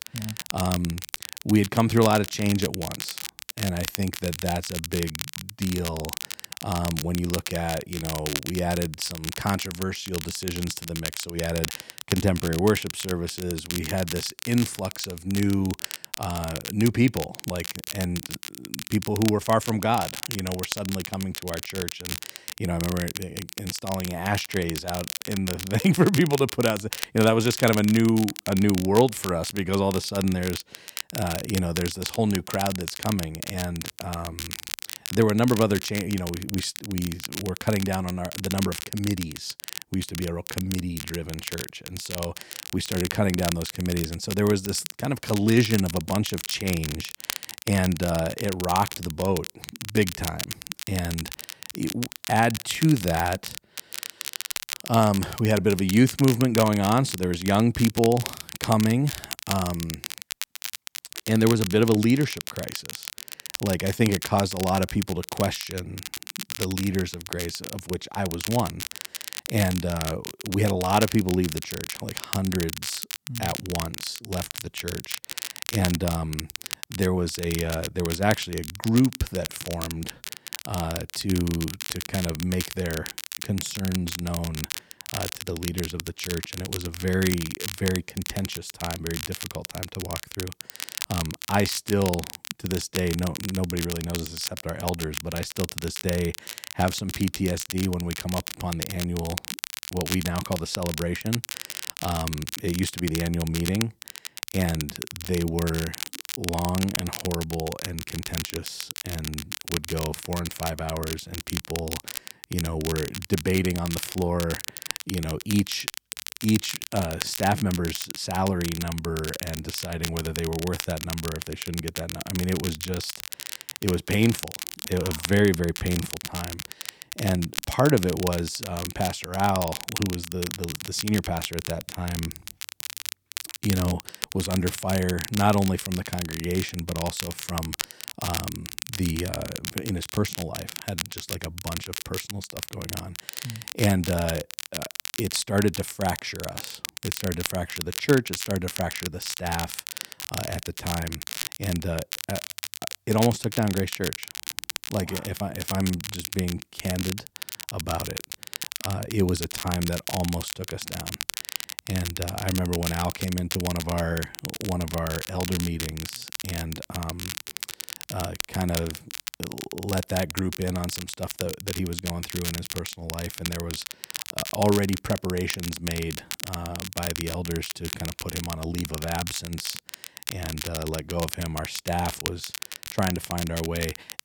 Yeah. Um, we had come through a lot of change at once, and I think that that's a big deal. Um, when you look at you know we added some controversial decisions to the mix so we added contemporary worship services we had this influx of new uh new people like and people who were far from god you know were suddenly coming to our church and you know i remember installing ashtrays out in the thing for people to put out so, you know that was just kind of a new a new world for us because all of a sudden there's uh, you know there's this whole new crowd that's coming and um there were a number of other changes. you know, we, we, we were cutting down on our, the number of committees. we used to be a real committee-driven church. and so we started cutting down those committees. and so there was this kind of collision of a bunch of change. and uh, it rocked the boat big time. and it, add to that, um, we had a bit of a youth movement going on. so there was young people coming. Um, and there was a bit of a leadership crisis like i think it caused a lot of people to question the leaders of grace of which i was one and uh, we had a lot of people leave the church like hundreds mm-hmm. at once left the church and um, there was a uh, there was actually a group that formed uh, to to kind of make their concerns known uh, to the leaders of the church. And it was a very, very contentious time, very difficult time to walk through. Um, I still, to this day, no, nobody really knows us except our elders, but I still, to this day, have some PTSD when we come up upon the annual, what we now call the celebration. Um, it used to be the annual meeting. And they were long and horrible and contentious and would go four and five hours. And people, you know, were debating on the floor you know each each uh staff member's salary number and deciding whether they were worth that number if they shouldn't get that number. I mean it was just it was painful it wow. was a very very painful time and part of it was um pastor al who was the the the senior pastor at that time you know was under fire not only from the congregation but also from um the uh in his personal life had just like a bunch of personal stuff going on mm. and uh it started to fracture us. It started to fracture the church. It started to fracture the staff uh, at the time, and uh, it almost took down Grace Church. Like wow. if I if I'm just being candid about it, uh, it was a time that almost took us down. And uh, I remember when Al came into one of our one of our elder meetings and um, uh, kind of let that group in on some stuff that that he was going through in his personal life, and there was. Uh, already preparations made uh, by the elders to kind of put him on a leave of absence and uh, let go of him. Our staff was trying to find our way.